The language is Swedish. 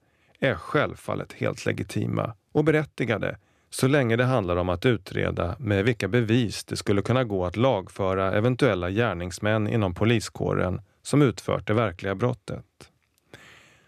är självfallet helt legitima och berättigade så länge det handlar om att utreda med vilka bevis det skulle kunna gå att lagföra eventuella gärningsmän inom poliskåren som utfört det verkliga brottet.